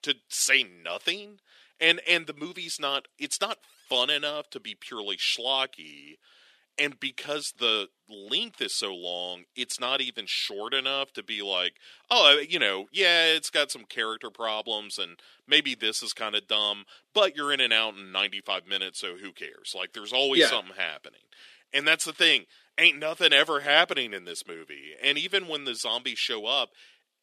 to say nothing, and and the movie's not it's not fun enough to be purely schlocky. And because the length is so long, it's not even short enough to be like, oh, you know, yeah, it's got some character problems, and maybe this is kind of dumb, but you're in and out in 95 minutes, so who cares? Like, there's always yeah. something happening. And that's the thing. Ain't nothing ever happening in this movie. And even when the zombies show up,